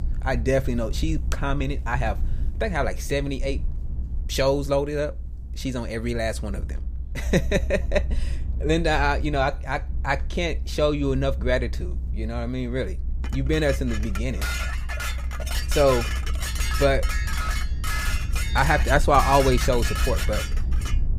I definitely know. She commented. I have I think I have like seventy eight shows loaded up. She's on every last one of them. Linda, I, you know, I I I can't show you enough gratitude. You know, what I mean, really. You've been there since the beginning, so, but I have to. That's why I always show support. But